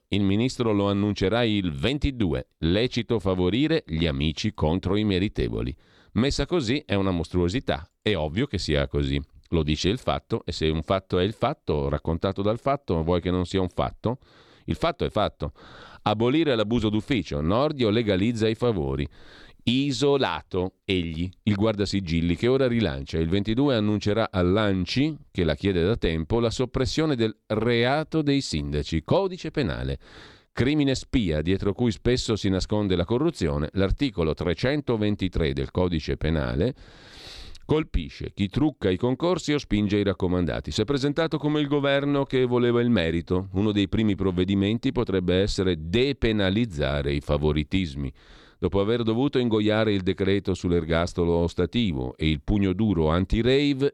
il ministro lo annuncerà il 22 lecito favorire gli amici contro i meritevoli messa così è una mostruosità è ovvio che sia così lo dice il fatto e se un fatto è il fatto raccontato dal fatto vuoi che non sia un fatto il fatto è fatto abolire l'abuso d'ufficio nordio legalizza i favori Isolato egli, il guardasigilli, che ora rilancia il 22 annuncerà a Lanci, che la chiede da tempo, la soppressione del reato dei sindaci, codice penale, crimine spia dietro cui spesso si nasconde la corruzione. L'articolo 323 del codice penale colpisce chi trucca i concorsi o spinge i raccomandati. Si è presentato come il governo che voleva il merito. Uno dei primi provvedimenti potrebbe essere depenalizzare i favoritismi. Dopo aver dovuto ingoiare il decreto sull'ergastolo ostativo e il pugno duro anti-Rave,